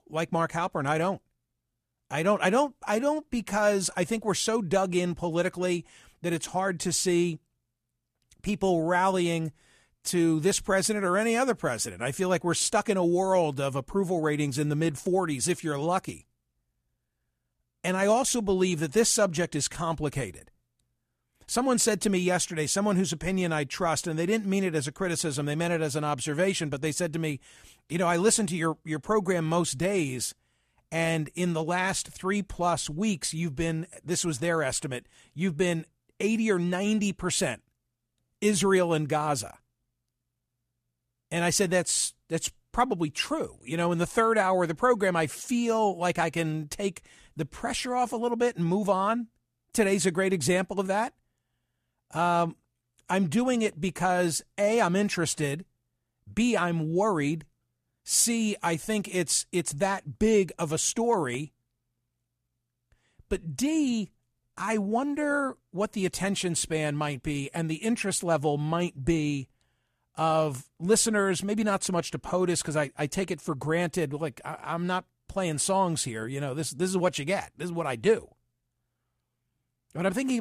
like mark halpern i don't i don't i don't I don't because I think we're so dug in politically that it's hard to see people rallying. To this president or any other president. I feel like we're stuck in a world of approval ratings in the mid 40s, if you're lucky. And I also believe that this subject is complicated. Someone said to me yesterday, someone whose opinion I trust, and they didn't mean it as a criticism, they meant it as an observation, but they said to me, you know, I listen to your, your program most days, and in the last three plus weeks, you've been, this was their estimate, you've been 80 or 90 percent Israel and Gaza. And I said that's that's probably true. You know, in the third hour of the program, I feel like I can take the pressure off a little bit and move on. Today's a great example of that. Um, I'm doing it because a. I'm interested. B. I'm worried. C. I think it's it's that big of a story. But D. I wonder what the attention span might be and the interest level might be. Of listeners, maybe not so much to POTUS because I, I take it for granted. Like, I, I'm not playing songs here. You know, this, this is what you get. This is what I do. When I'm thinking